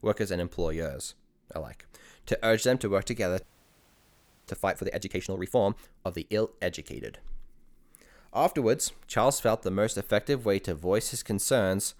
Workers and employers alike, to urge them to work together to fight for the educational reform of the ill educated. Afterwards, Charles felt the most effective way to voice his concerns